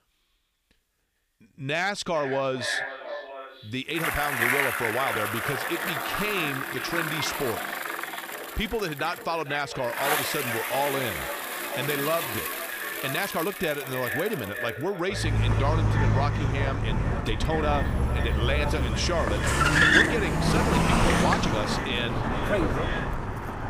nascar was the 800 pound gorilla for a while there because it became the trendy sport. People that had not followed NASCAR all of a sudden were all in and they loved it. And NASCAR looked at it and they're like, wait a minute, like we're racing in Darlington and Rockingham and Daytona and Atlanta and Charlotte, but we're getting, suddenly people are watching us in.